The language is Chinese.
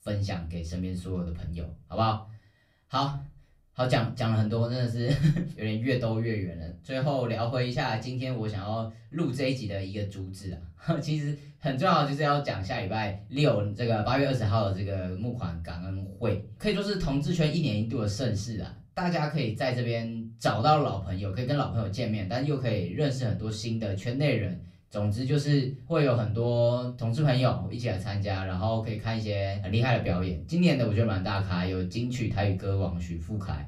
分享给身边所有的朋友，好不好？好。好，讲讲了很多，真的是呵呵有点越兜越远了。最后聊回一下，今天我想要录这一集的一个主旨啊，其实很重要，就是要讲下礼拜六这个八月二十号的这个募款感恩会。可以说是同志圈一年一度的盛事啊！大家可以在这边找到老朋友，可以跟老朋友见面，但又可以认识很多新的圈内人。总之就是会有很多同志朋友一起来参加，然后可以看一些很厉害的表演。今年的我觉得蛮大咖，有金曲台语歌王徐富凯